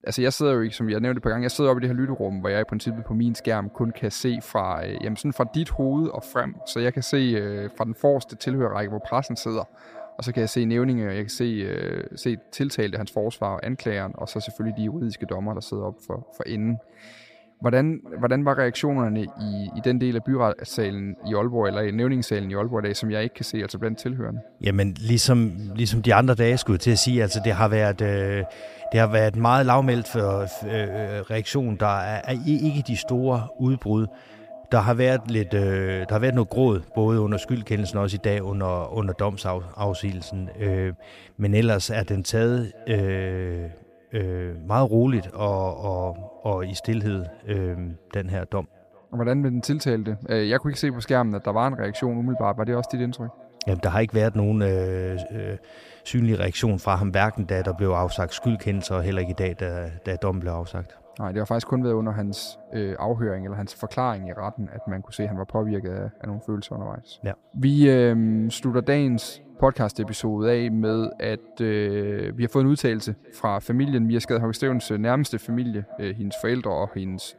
altså jeg sidder jo ikke, som jeg nævnte på gang. par gange, jeg sidder oppe i det her lytterum, hvor jeg i princippet på min skærm kun kan se fra, øh, jamen sådan fra dit hoved og frem, så jeg kan se øh, fra den forreste tilhørerække, hvor pressen sidder, og så kan jeg se nævninger, og jeg kan se, øh, se tiltalte, hans forsvar, og anklageren og så selvfølgelig de juridiske dommer, der sidder oppe for, for enden. Hvordan, hvordan, var reaktionerne i, i den del af byretssalen i Aalborg, eller i nævningssalen i Aalborg i dag, som jeg ikke kan se, altså blandt tilhørende? Jamen, ligesom, ligesom de andre dage, skulle til at sige, altså det har været, øh, det har været meget lavmælt for øh, reaktion, der er, er, ikke de store udbrud. Der har været, lidt, øh, der har været noget gråd, både under skyldkendelsen og også i dag under, under domsafsigelsen, øh, men ellers er den taget... Øh, Øh, meget roligt og, og, og i stillhed, øh, den her dom. Og hvordan vil den tiltalte? Jeg kunne ikke se på skærmen, at der var en reaktion umiddelbart. Var det også dit indtryk? Jamen, der har ikke været nogen øh, øh, synlig reaktion fra ham, hverken da der blev afsagt skyldkendelse, og heller ikke i dag, da, da dommen blev afsagt. Nej, det var faktisk kun ved under hans øh, afhøring, eller hans forklaring i retten, at man kunne se, at han var påvirket af, af nogle følelser undervejs. Ja. vi øh, slutter dagens podcast-episode af, med at øh, vi har fået en udtalelse fra familien Mia Skade Stevens nærmeste familie. Øh, hendes forældre og hendes